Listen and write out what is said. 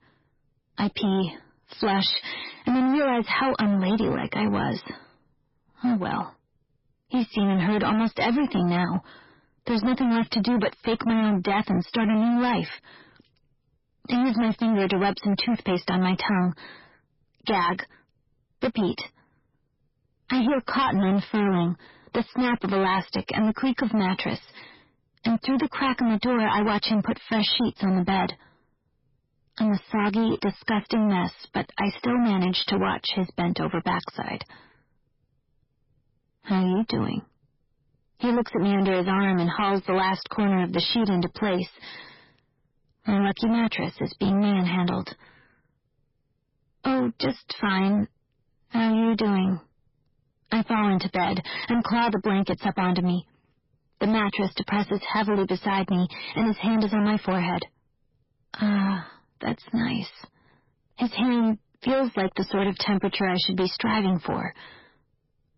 I pee, flush, and then realize how unladylike I was. Oh well. He's seen and heard almost everything now. There's nothing left to do but fake my own death and start a new life. I use my finger to rub some toothpaste on my tongue. Gag. Repeat. I hear cotton unfurling, the snap of elastic, and the creak of mattress. And through the crack in the door I watch him put fresh sheets on the bed. I'm a soggy, disgusting mess, but I still manage to watch his bent over backside. How you doing? He looks at me under his arm and hauls the last corner of the sheet into place. My lucky mattress is being manhandled. Oh, just fine. How you doing? I fall into bed and claw the blankets up onto me. The mattress depresses heavily beside me, and his hand is on my forehead. Ah, that's nice. His hand feels like the sort of temperature I should be striving for.